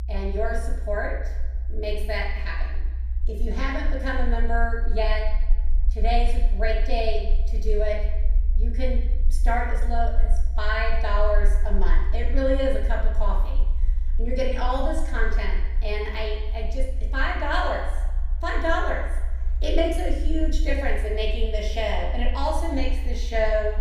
And your support makes that happen. If you haven't become a member yet, today is a great day to do it. You can start as low as $5 a month. It really is a cup of coffee. And you're getting all this content, and I, I just, $5. Five dollars. It makes a huge difference in making this show. And it also makes this show